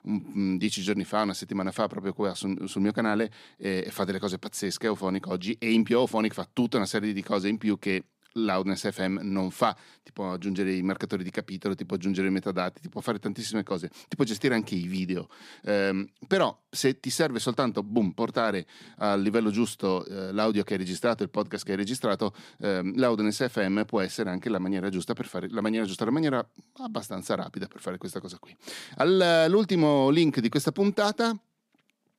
um, dieci giorni fa, una settimana fa, proprio qua su, sul mio canale, e, e fa delle cose pazzesche è Auphonic oggi, e in più Auphonic fa tutta una serie di cose in più che l'Audens FM non fa, ti può aggiungere i marcatori di capitolo, ti può aggiungere i metadati, ti può fare tantissime cose, ti può gestire anche i video, um, però se ti serve soltanto boom, portare al livello giusto uh, l'audio che hai registrato, il podcast che hai registrato, um, l'Audens FM può essere anche la maniera giusta per fare la maniera giusta, la maniera abbastanza rapida per fare questa cosa qui. Al, l'ultimo link di questa puntata